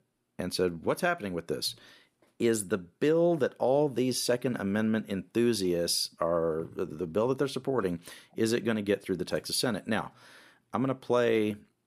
and said, "What's happening with this? Is the bill that all these Second Amendment enthusiasts are the, the bill that they're supporting? Is it going to get through the Texas Senate now?" I'm going to play